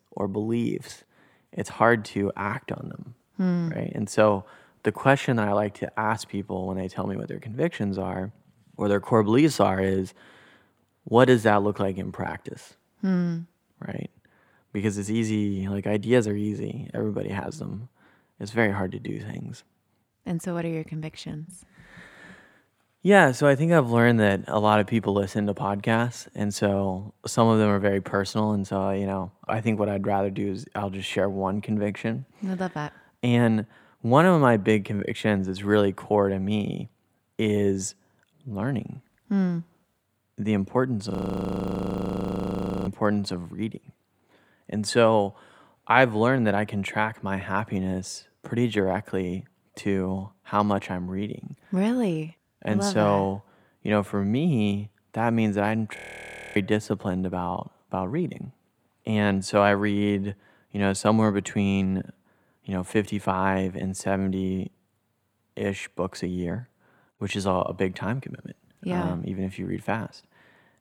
or beliefs. It's hard to act on them. Hmm. Right. And so the question that I like to ask people when they tell me what their convictions are or their core beliefs are is what does that look like in practice? Hmm. Right. Because it's easy. Like ideas are easy, everybody has them. It's very hard to do things. And so what are your convictions? Yeah, so I think I've learned that a lot of people listen to podcasts, and so some of them are very personal. And so, you know, I think what I'd rather do is I'll just share one conviction. I love that. And one of my big convictions is really core to me is learning. Mm. The importance importance of reading. And so i've learned that i can track my happiness pretty directly to how much i'm reading. really. and Love so, that. you know, for me, that means that i try very disciplined about about reading. and so i read, you know, somewhere between, you know, 55 and 70-ish books a year, which is a big time commitment, yeah. um, even if you read fast.